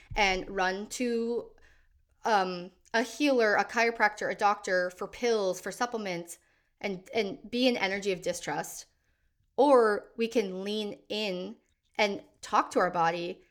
and run to um, a healer, a chiropractor, a doctor for pills, for supplements, and and be in energy of distrust, or we can lean in and talk to our body